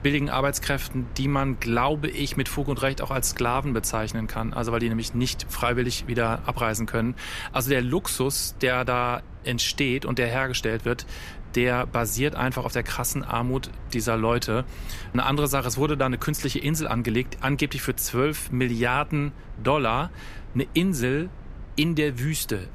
billigen Arbeitskräften, die man, glaube ich, mit Fug und Recht auch als Sklaven bezeichnen kann, also weil die nämlich nicht freiwillig wieder abreisen können. Also der Luxus, der da entsteht und der hergestellt wird, der basiert einfach auf der krassen Armut dieser Leute. Eine andere Sache, es wurde da eine künstliche Insel angelegt, angeblich für 12 Milliarden Dollar eine Insel, in der Wüste.